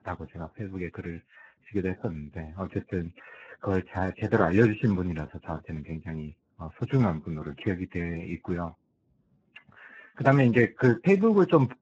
제가 페북에 글을 쓰기도 했었는데 어쨌든 그걸 잘 제대로 알려주신 분이라서 저한테는 굉장히. 소중한 분으로 기억이 되어 있고요. 그 다음에 이게 그 페이북을 좀